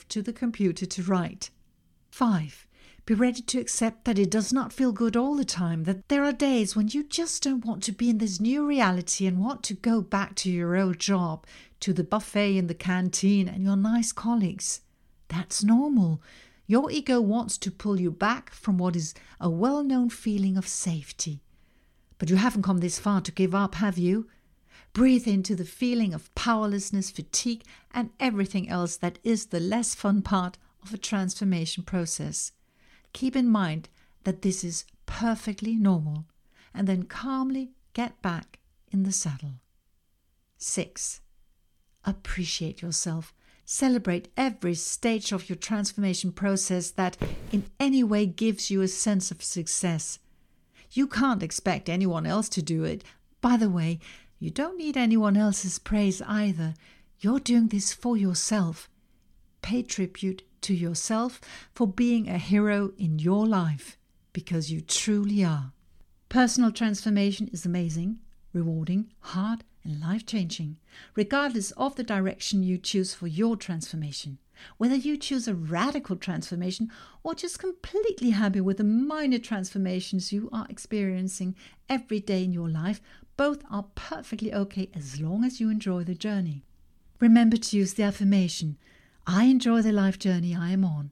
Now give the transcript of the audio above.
to the computer to write. 5. Be ready to accept that it does not feel good all the time, that there are days when you just don't want to be in this new reality and want to go back to your old job, to the buffet in the canteen and your nice colleagues. That's normal. Your ego wants to pull you back from what is a well-known feeling of safety. But you haven't come this far to give up, have you? Breathe into the feeling of powerlessness, fatigue, and everything else that is the less fun part of a transformation process. Keep in mind that this is perfectly normal and then calmly get back in the saddle. Six, appreciate yourself. Celebrate every stage of your transformation process that in any way gives you a sense of success. You can't expect anyone else to do it. By the way, you don't need anyone else's praise either. You're doing this for yourself. Pay tribute to yourself for being a hero in your life because you truly are. Personal transformation is amazing. Rewarding, hard, and life changing, regardless of the direction you choose for your transformation. Whether you choose a radical transformation or just completely happy with the minor transformations you are experiencing every day in your life, both are perfectly okay as long as you enjoy the journey. Remember to use the affirmation I enjoy the life journey I am on.